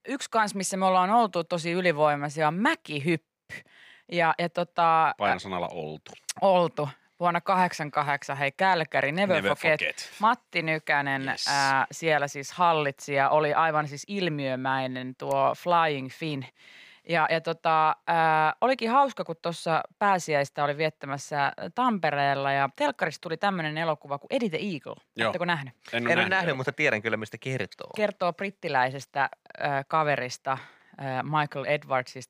yksi kans, missä me ollaan oltu tosi ylivoimaisia on mäkihyppy. Ja, ja tota... oltu. Oltu. Vuonna 88, hei, kälkäri, never, never forget. Forget. Matti Nykänen yes. ää, siellä siis hallitsija oli aivan siis ilmiömäinen tuo Flying Fin. Ja, ja tota, ää, olikin hauska, kun tuossa pääsiäistä oli viettämässä Tampereella ja telkkarissa tuli tämmöinen elokuva kuin Eddie the Eagle. Oletteko nähnyt? En, ole en nähnyt, nähnyt mutta tiedän kyllä, mistä kertoo. Kertoo brittiläisestä äh, kaverista... Michael